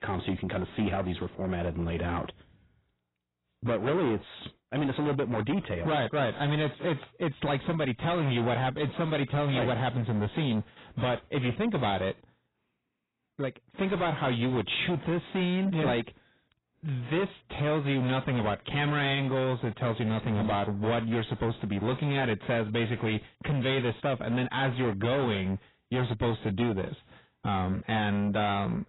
can kind of see how these were formatted and laid out. But really it's I mean it's a little bit more detailed. Right, right. I mean it's it's it's like somebody telling you what happened it's somebody telling you right. what happens in the scene. But if you think about it, like think about how you would shoot this scene. Yeah. Like this tells you nothing about camera angles. It tells you nothing about what you're supposed to be looking at. It says basically convey this stuff. And then as you're going, you're supposed to do this. Um, and um,